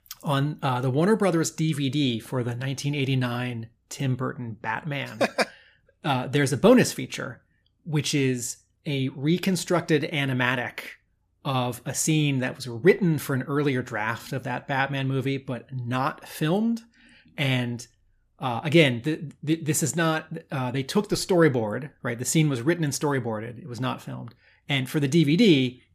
on uh, the Warner Brothers DVD for the 1989 Tim Burton Batman, uh, there's a bonus feature, which is. A reconstructed animatic of a scene that was written for an earlier draft of that Batman movie, but not filmed. And uh, again, the, the, this is not, uh, they took the storyboard, right? The scene was written and storyboarded, it was not filmed. And for the DVD,